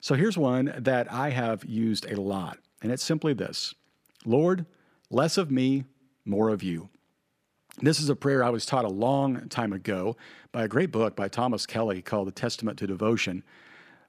So, here's one that I have used a lot, and it's simply this Lord, less of me, more of you. This is a prayer I was taught a long time ago by a great book by Thomas Kelly called The Testament to Devotion.